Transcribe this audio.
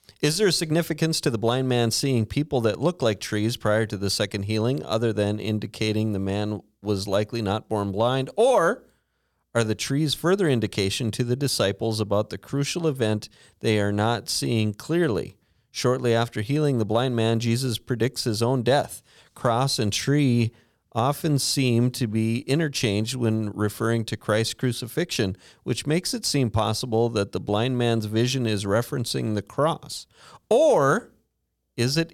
Is there a significance to the blind man seeing people that look like trees prior to the second healing, other than indicating the man was likely not born blind? Or are the trees further indication to the disciples about the crucial event they are not seeing clearly? Shortly after healing the blind man, Jesus predicts his own death. Cross and tree. Often seem to be interchanged when referring to Christ's crucifixion, which makes it seem possible that the blind man's vision is referencing the cross, or is it